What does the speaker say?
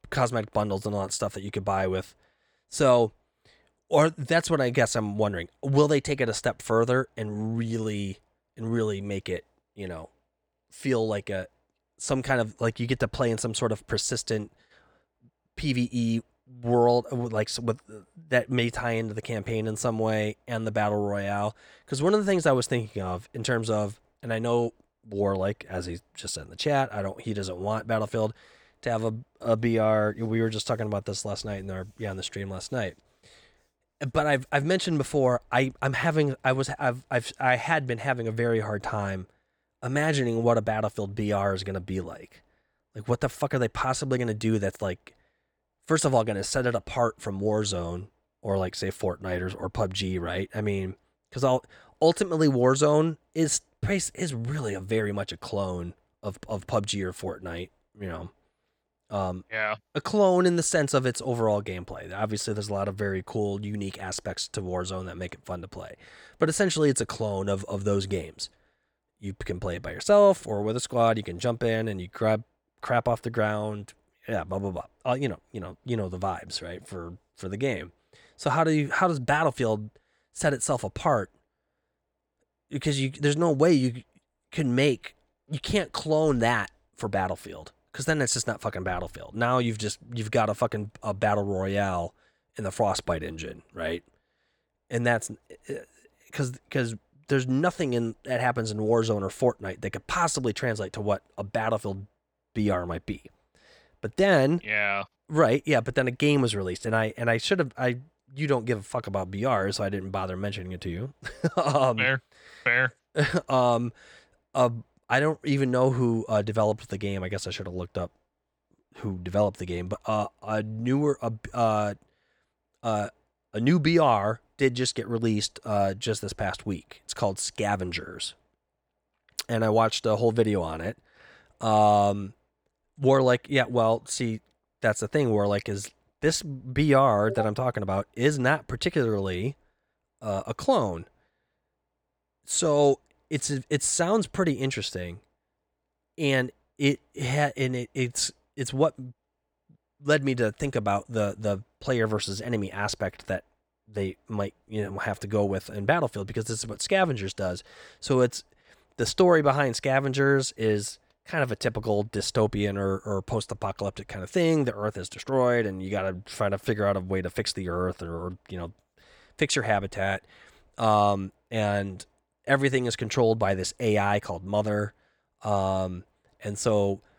cosmetic bundles and all that stuff that you could buy with so or that's what i guess i'm wondering will they take it a step further and really and really make it you know feel like a some kind of like you get to play in some sort of persistent pve World, like, with that may tie into the campaign in some way and the battle royale. Because one of the things I was thinking of in terms of, and I know Warlike, as he just said in the chat, I don't, he doesn't want Battlefield to have a, a BR. We were just talking about this last night in our, yeah, on the stream last night. But I've, I've mentioned before, I, I'm having, I was, I've, I've I had been having a very hard time imagining what a Battlefield BR is going to be like. Like, what the fuck are they possibly going to do that's like, First of all going to set it apart from Warzone or like say Fortnite or, or PUBG, right? I mean, cuz all ultimately Warzone is is really a very much a clone of of PUBG or Fortnite, you know. Um yeah, a clone in the sense of its overall gameplay. Obviously there's a lot of very cool unique aspects to Warzone that make it fun to play. But essentially it's a clone of of those games. You can play it by yourself or with a squad, you can jump in and you grab crap off the ground. Yeah, blah blah blah. Uh, you know, you know, you know the vibes, right? For, for the game. So how do you, how does Battlefield set itself apart? Because you, there's no way you can make you can't clone that for Battlefield. Because then it's just not fucking Battlefield. Now you've just you've got a fucking a battle royale in the Frostbite engine, right? And that's because because there's nothing in that happens in Warzone or Fortnite that could possibly translate to what a Battlefield BR might be. But then, yeah. Right. Yeah. But then a game was released. And I, and I should have, I, you don't give a fuck about BR, so I didn't bother mentioning it to you. um, Fair. Fair. Um, uh, I don't even know who uh, developed the game. I guess I should have looked up who developed the game. But uh, a newer, a, uh, uh, a new BR did just get released uh, just this past week. It's called Scavengers. And I watched a whole video on it. Um, Warlike, yeah, well, see, that's the thing. Warlike is this BR that I'm talking about is not particularly uh, a clone. So it's it sounds pretty interesting. And it, ha, and it it's it's what led me to think about the, the player versus enemy aspect that they might, you know, have to go with in battlefield because this is what Scavengers does. So it's the story behind Scavengers is kind of a typical dystopian or, or post-apocalyptic kind of thing. The earth is destroyed and you got to try to figure out a way to fix the earth or, you know, fix your habitat. Um, and everything is controlled by this AI called mother. Um, and so,